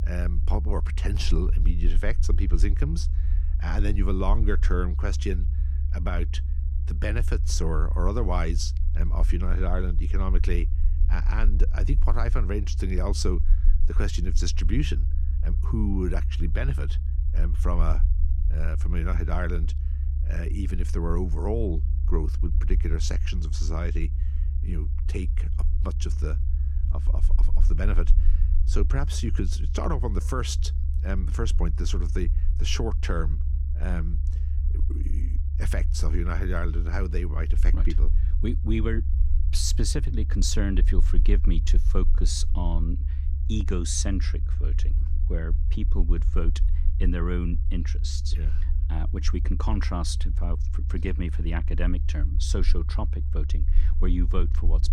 um, or potential immediate effects on people's incomes, and then you have a longer term question about the benefits or or otherwise um, of United Ireland economically. And I think what I found very interestingly also the question of distribution um, who would actually benefit um, from a uh, from a United Ireland, uh, even if there were overall growth with particular sections of society. You know, take up much of the, of of of the benefit. So perhaps you could start off on the first, um, the first point: the sort of the, the short term um, effects of United Ireland and how they might affect right. people. We we were specifically concerned, if you'll forgive me, to focus on egocentric voting, where people would vote in their own interests. Yeah. Uh, which we can contrast if I'll f- forgive me for the academic term sociotropic voting where you vote for what's